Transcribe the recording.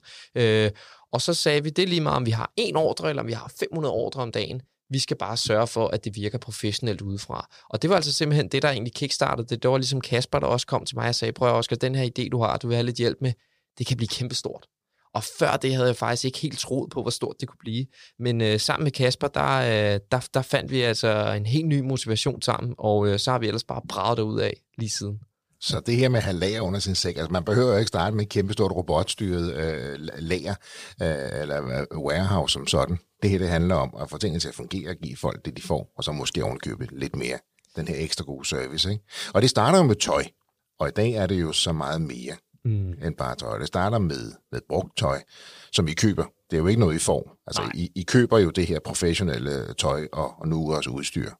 Øh, og så sagde vi det lige meget, om vi har en ordre eller om vi har 500 ordre om dagen. Vi skal bare sørge for, at det virker professionelt udefra. Og det var altså simpelthen det, der egentlig kickstartede det. Det var ligesom Kasper, der også kom til mig og sagde, prøv at den her idé, du har, du vil have lidt hjælp med, det kan blive kæmpestort. Og før det havde jeg faktisk ikke helt troet på, hvor stort det kunne blive. Men øh, sammen med Kasper, der, øh, der, der fandt vi altså en helt ny motivation sammen, og øh, så har vi ellers bare braget ud af lige siden. Så det her med at have lager under sin sæk, altså man behøver jo ikke starte med et kæmpestort robotstyret øh, lager, øh, eller warehouse som sådan. Det her det handler om at få tingene til at fungere, og give folk det, de får, og så måske ovenkøbe lidt mere. Den her ekstra gode service, ikke? Og det starter jo med tøj, og i dag er det jo så meget mere mm. end bare tøj. Det starter med, med brugt tøj, som I køber. Det er jo ikke noget, I får. Altså I, I køber jo det her professionelle tøj, og, og nu også udstyr,